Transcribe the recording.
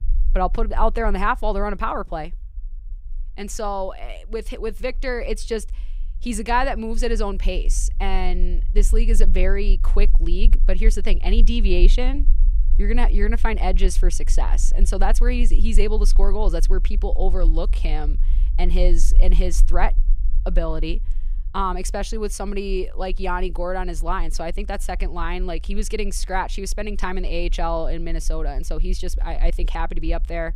but I'll put him out there on the half while they're on a power play and so with, with victor it's just he's a guy that moves at his own pace and this league is a very quick league but here's the thing any deviation you're gonna you're gonna find edges for success and so that's where he's he's able to score goals that's where people overlook him and his and his threat ability um, especially with somebody like Yanni Gord on his line, so I think that second line, like he was getting scratched, he was spending time in the AHL in Minnesota, and so he's just, I, I think, happy to be up there,